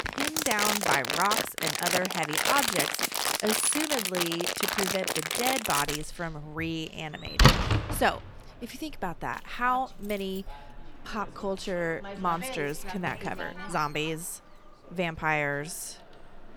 pinned down by rocks and other heavy objects, assumedly to prevent the dead bodies from reanimating. So, if you think about that, how many? pop culture monsters can that cover zombies vampires